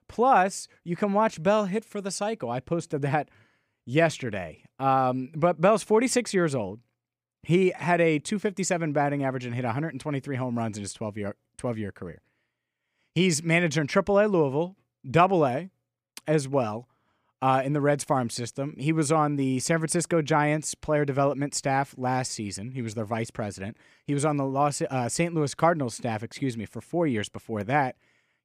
Plus, you can watch Bell hit for the cycle. I posted that yesterday. Um, but Bell's forty-six years old. He had a 257 batting average and hit 123 home runs in his twelve-year 12 year career. He's manager in AAA Louisville, Double A, as well uh, in the Reds farm system. He was on the San Francisco Giants player development staff last season. He was their vice president. He was on the Los, uh, St. Louis Cardinals staff, excuse me, for four years before that.